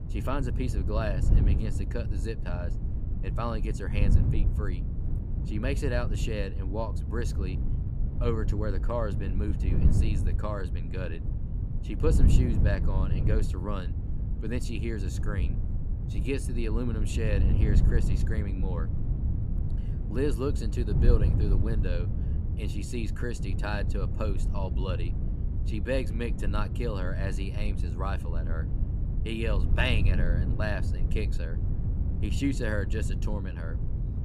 She finds a piece of glass and begins to cut the zip ties, and finally gets her hands and feet free. She makes it out the shed and walks briskly over to where the car has been moved to, and sees the car has been gutted. She puts some shoes back on and goes to run, but then she hears a scream. She gets to the aluminum shed and hears Christy screaming more. Liz looks into the building through the window, and she sees Christy tied to a post, all bloody. She begs Mick to not kill her as he aims his rifle at her. He yells bang at her and laughs and kicks her. He shoots at her just to torment her.